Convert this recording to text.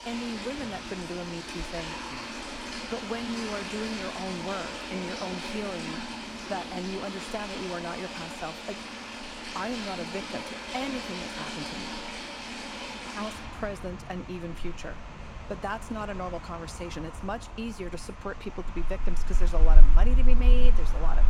any women that couldn't do a me too thing. Mm-hmm. But when you are doing your own work and your own healing that and you understand that you are not your past self, like I am not a victim to anything that's happened to me. Mm-hmm. Past, present, and even future. But that's not a normal conversation. It's much easier to support people to be victims because there's a lot of money to be made. There's a lot of